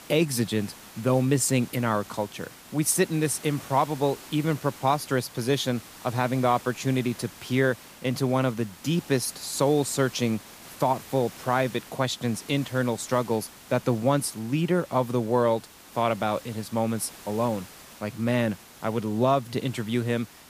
exigent, though missing in our culture. We sit in this improbable, even preposterous position of having the opportunity to peer into one of the deepest, soul searching, thoughtful, private questions, internal struggles that the once leader of the world thought about in his moments alone. Like, man, I would love to interview him